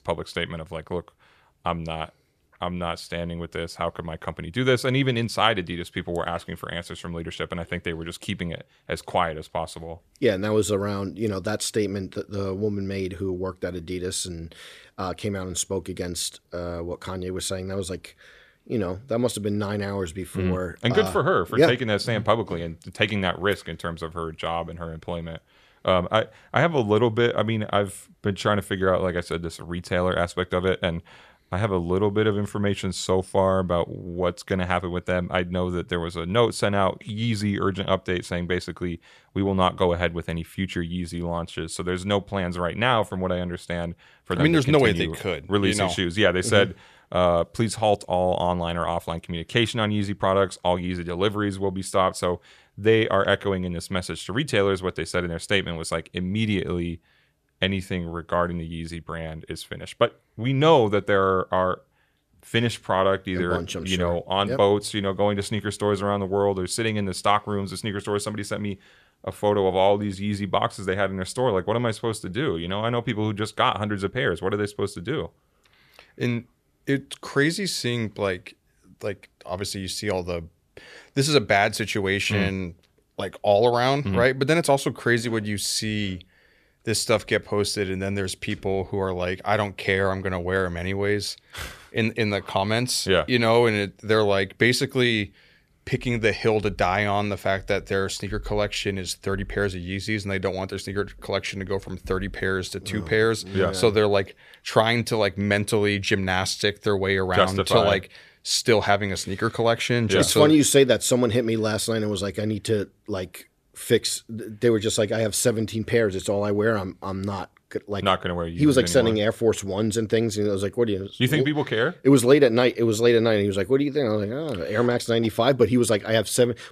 public statement of like, look, I'm not... I'm not standing with this. How could my company do this? And even inside Adidas, people were asking for answers from leadership, and I think they were just keeping it as quiet as possible. Yeah, and that was around you know that statement that the woman made who worked at Adidas and uh, came out and spoke against uh, what Kanye was saying. That was like, you know, that must have been nine hours before. Mm-hmm. And uh, good for her for yeah. taking that stand publicly and taking that risk in terms of her job and her employment. Um, I I have a little bit. I mean, I've been trying to figure out, like I said, this retailer aspect of it and. I have a little bit of information so far about what's going to happen with them. I know that there was a note sent out, Yeezy urgent update, saying basically we will not go ahead with any future Yeezy launches. So there's no plans right now, from what I understand. For them I mean, there's no way they could release you know. issues. Yeah, they mm-hmm. said uh, please halt all online or offline communication on Yeezy products. All Yeezy deliveries will be stopped. So they are echoing in this message to retailers what they said in their statement was like immediately. Anything regarding the Yeezy brand is finished. But we know that there are finished product, either bunch, you sure. know, on yep. boats, you know, going to sneaker stores around the world, or sitting in the stock rooms of sneaker stores. Somebody sent me a photo of all these Yeezy boxes they had in their store. Like, what am I supposed to do? You know, I know people who just got hundreds of pairs. What are they supposed to do? And it's crazy seeing like, like obviously you see all the. This is a bad situation, mm-hmm. like all around, mm-hmm. right? But then it's also crazy what you see. This stuff get posted, and then there's people who are like, "I don't care, I'm gonna wear them anyways," in in the comments, yeah, you know, and it, they're like basically picking the hill to die on the fact that their sneaker collection is 30 pairs of Yeezys, and they don't want their sneaker collection to go from 30 pairs to two no. pairs, yeah. yeah. So they're like trying to like mentally gymnastic their way around Justify to it. like still having a sneaker collection. Yeah. It's so funny you say that. Someone hit me last night and was like, "I need to like." Fix. They were just like, I have seventeen pairs. It's all I wear. I'm, I'm not like not going to wear. Yeezys. He was like anyone. sending Air Force Ones and things, and I was like, What do you? You, you think do? people care? It was late at night. It was late at night. And he was like, What do you think? I was like, oh, Air Max ninety five. But he was like, I have seven.